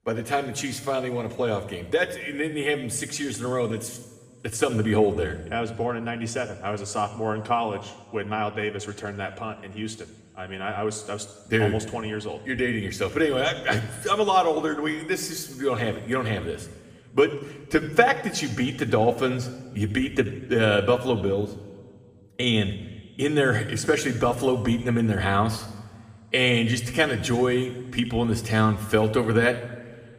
By the time the Chiefs finally won a playoff game, that's and then you have them six years in a row. That's that's something to behold. There. I was born in '97. I was a sophomore in college when Niall Davis returned that punt in Houston. I mean, I, I was I was Dude, almost twenty years old. You're dating yourself, but anyway, I, I, I'm a lot older, we this is we don't have it. You don't have this, but the fact that you beat the Dolphins, you beat the uh, Buffalo Bills, and in there especially buffalo beating them in their house and just to kind of joy people in this town felt over that